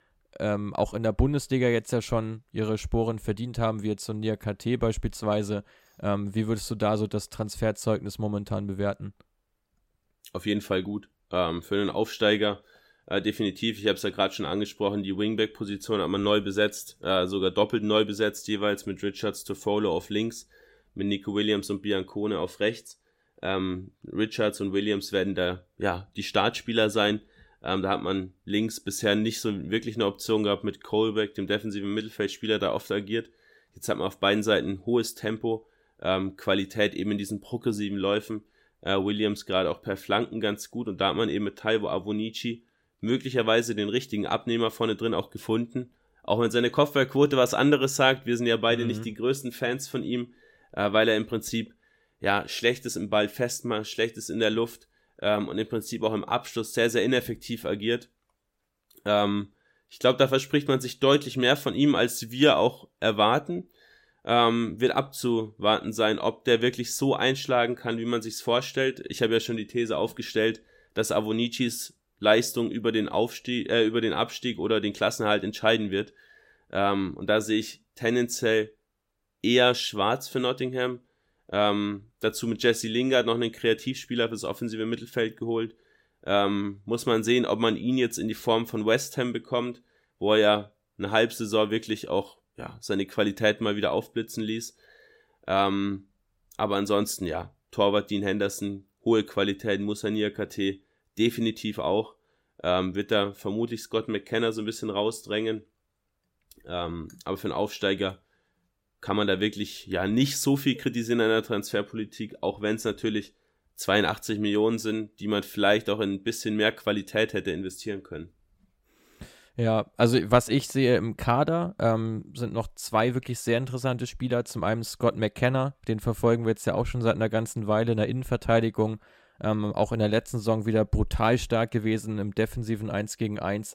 ähm, auch in der Bundesliga jetzt ja schon ihre Sporen verdient haben, wie jetzt so Nia KT beispielsweise. Ähm, wie würdest du da so das Transferzeugnis momentan bewerten? Auf jeden Fall gut. Ähm, für einen Aufsteiger äh, definitiv. Ich habe es ja gerade schon angesprochen. Die Wingback-Position hat man neu besetzt, äh, sogar doppelt neu besetzt jeweils mit Richards Tofolo auf links, mit Nico Williams und Biancone auf rechts. Richards und Williams werden da ja, die Startspieler sein. Da hat man links bisher nicht so wirklich eine Option gehabt mit Colbeck, dem defensiven Mittelfeldspieler, da oft agiert. Jetzt hat man auf beiden Seiten ein hohes Tempo. Qualität eben in diesen progressiven Läufen. Williams gerade auch per Flanken ganz gut. Und da hat man eben mit taiwo Avonici möglicherweise den richtigen Abnehmer vorne drin auch gefunden. Auch wenn seine Kopfballquote was anderes sagt, wir sind ja beide mhm. nicht die größten Fans von ihm, weil er im Prinzip. Ja, schlechtes im Ball festmacht, schlechtes in der Luft ähm, und im Prinzip auch im Abschluss sehr, sehr ineffektiv agiert. Ähm, ich glaube, da verspricht man sich deutlich mehr von ihm, als wir auch erwarten. Ähm, wird abzuwarten sein, ob der wirklich so einschlagen kann, wie man sich vorstellt. Ich habe ja schon die These aufgestellt, dass Avonichis Leistung über den, Aufstieg, äh, über den Abstieg oder den Klassenhalt entscheiden wird. Ähm, und da sehe ich tendenziell eher schwarz für Nottingham. Ähm, dazu mit Jesse Lingard noch einen Kreativspieler fürs offensive Mittelfeld geholt. Ähm, muss man sehen, ob man ihn jetzt in die Form von West Ham bekommt, wo er ja eine Halbsaison wirklich auch ja, seine Qualität mal wieder aufblitzen ließ. Ähm, aber ansonsten, ja, Torwart Dean Henderson, hohe Qualität, muss er definitiv auch. Ähm, wird er vermutlich Scott McKenna so ein bisschen rausdrängen. Ähm, aber für einen Aufsteiger. Kann man da wirklich ja nicht so viel kritisieren an der Transferpolitik, auch wenn es natürlich 82 Millionen sind, die man vielleicht auch in ein bisschen mehr Qualität hätte investieren können? Ja, also was ich sehe im Kader ähm, sind noch zwei wirklich sehr interessante Spieler. Zum einen Scott McKenna, den verfolgen wir jetzt ja auch schon seit einer ganzen Weile in der Innenverteidigung. Ähm, auch in der letzten Saison wieder brutal stark gewesen im defensiven 1 gegen 1.